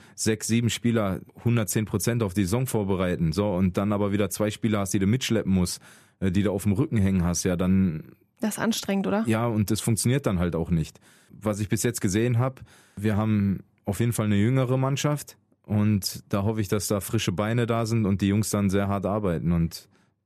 sechs sieben Spieler 110 auf die Saison vorbereiten. So und dann aber wieder zwei Spieler hast, die du mitschleppen musst, die da auf dem Rücken hängen hast, ja, dann Das ist anstrengend, oder? Ja, und das funktioniert dann halt auch nicht. Was ich bis jetzt gesehen habe, wir haben auf jeden Fall eine jüngere Mannschaft und da hoffe ich, dass da frische Beine da sind und die Jungs dann sehr hart arbeiten und